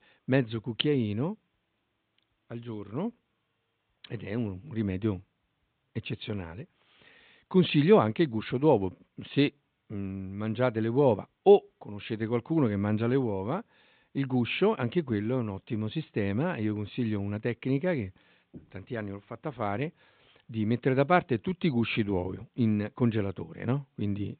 mezzo cucchiaino al giorno ed è un, un rimedio eccezionale consiglio anche il guscio d'uovo se Mangiate le uova o conoscete qualcuno che mangia le uova il guscio, anche quello è un ottimo sistema io consiglio una tecnica che tanti anni ho fatta fare di mettere da parte tutti i gusci d'uovo in congelatore, no? quindi